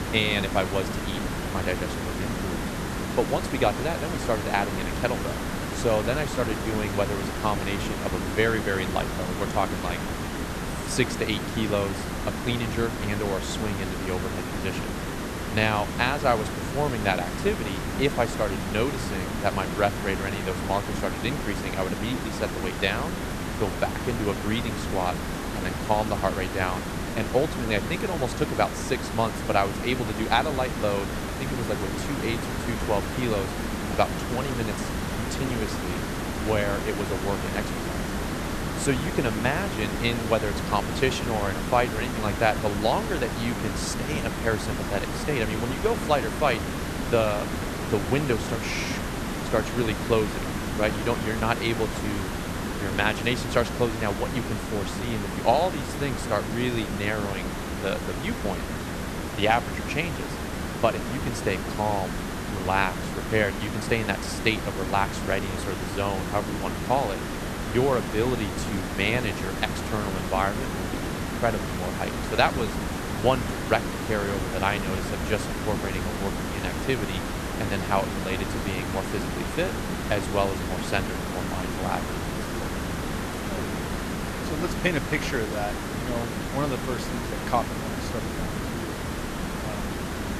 And if I was to eat, my digestion was improve. But once we got to that, then we started adding in a kettlebell. So then I started doing whether it was a combination of a very, very light load. We're talking like six to eight kilos, a clean and jerk, and or a swing into the overhead position. Now, as I was performing that activity, if I started noticing that my breath rate or any of those markers started increasing, I would immediately set the weight down. Go back into a breathing squat, and then calm the heart rate down. And ultimately, I think it almost took about six months, but I was able to do at a light load. I think it was like with two eights or two 12 kilos, about twenty minutes continuously, where it was a work and exercise. Wow! So you can imagine in whether it's competition or in a fight or anything like that, the longer that you can stay in a parasympathetic state. I mean, when you go flight or fight, the the window starts shoo, starts really closing. Right? You don't. You're not able to. Your imagination starts closing down what you can foresee. And if the all these things start really narrowing the, the viewpoint, so the aperture changes. But if you can stay calm, relaxed, repaired, you can stay in that state of relaxed readiness or the zone, however you want to call it, your ability to manage your external environment will be incredibly more heightened. So that was one direct carryover that I noticed of just incorporating a working inactivity, and then how it related to being more physically fit. As well as a more centered and more mindful athlete in sport. Hell yeah. So let's paint a picture of that, you know, one of the first things that caught me when I started going through um,